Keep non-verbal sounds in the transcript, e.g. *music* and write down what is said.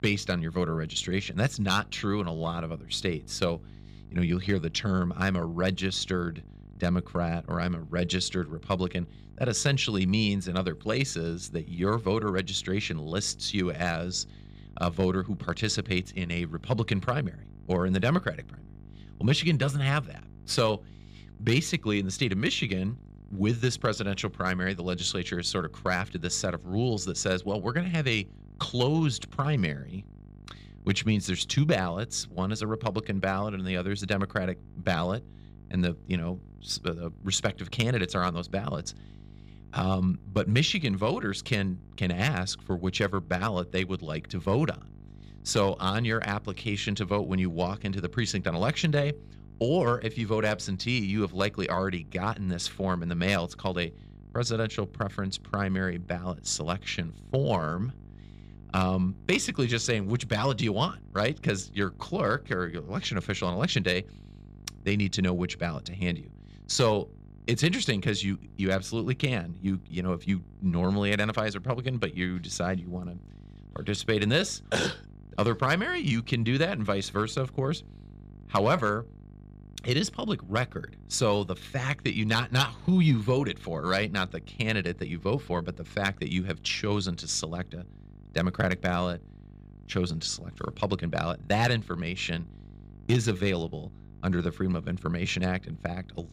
based on your voter registration. That's not true in a lot of other states. So. You know, you'll hear the term, I'm a registered Democrat or I'm a registered Republican. That essentially means in other places that your voter registration lists you as a voter who participates in a Republican primary or in the Democratic primary. Well, Michigan doesn't have that. So basically, in the state of Michigan, with this presidential primary, the legislature has sort of crafted this set of rules that says, well, we're going to have a closed primary. Which means there's two ballots. One is a Republican ballot, and the other is a Democratic ballot, and the you know the respective candidates are on those ballots. Um, but Michigan voters can can ask for whichever ballot they would like to vote on. So on your application to vote when you walk into the precinct on election day, or if you vote absentee, you have likely already gotten this form in the mail. It's called a Presidential Preference Primary Ballot Selection Form. Um, basically, just saying which ballot do you want? right? Because your clerk or your election official on election day, they need to know which ballot to hand you. So it's interesting because you you absolutely can. you you know if you normally identify as a Republican, but you decide you want to participate in this *coughs* other primary, you can do that and vice versa, of course. However, it is public record. So the fact that you not not who you voted for, right? not the candidate that you vote for, but the fact that you have chosen to select a Democratic ballot, chosen to select a Republican ballot. That information is available under the Freedom of Information Act. In fact, a